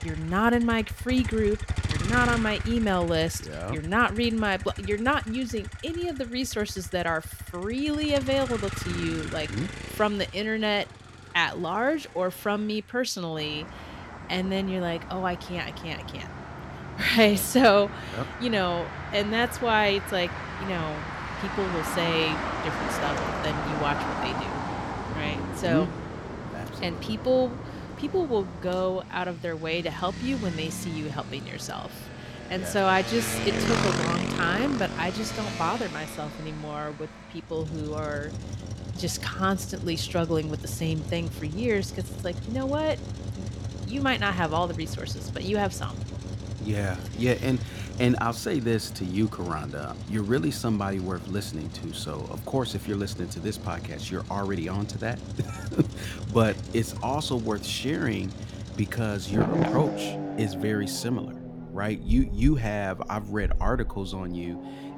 You're not in my free group, you're not on my email list, yeah. you're not reading my blog, you're not using any of the resources that are freely available to mm-hmm. you, like mm-hmm. from the internet. At large, or from me personally. And then you're like, oh, I can't, I can't, I can't. Right. Yep. So, yep. you know, and that's why it's like, you know, people will say different stuff, but then you watch what they do. Right. Mm-hmm. So, Absolutely. and people, people will go out of their way to help you when they see you helping yourself. And yeah. so I just, it took a long time, but I just don't bother myself anymore with the people who are just constantly struggling with the same thing for years because it's like you know what you might not have all the resources but you have some yeah yeah and and i'll say this to you karanda you're really somebody worth listening to so of course if you're listening to this podcast you're already on to that but it's also worth sharing because your approach is very similar right you you have i've read articles on you